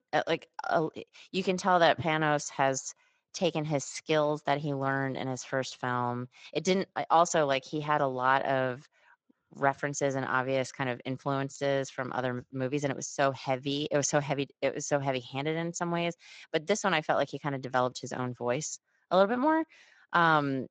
like uh, you can tell that Panos has taken his skills that he learned in his first film it didn't also like he had a lot of references and obvious kind of influences from other movies and it was so heavy it was so heavy it was so heavy-handed in some ways but this one I felt like he kind of developed his own voice a little bit more Um,